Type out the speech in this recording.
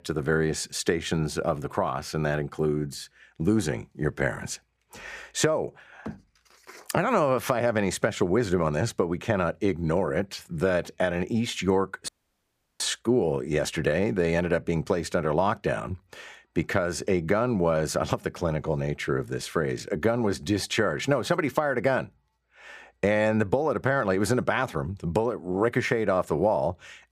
to the various stations of the cross, and that includes losing your parents. So I don't know if I have any special wisdom on this, but we cannot ignore it that at an East York school yesterday, they ended up being placed under lockdown. Because a gun was, I love the clinical nature of this phrase, a gun was discharged. No, somebody fired a gun. And the bullet apparently, it was in a bathroom, the bullet ricocheted off the wall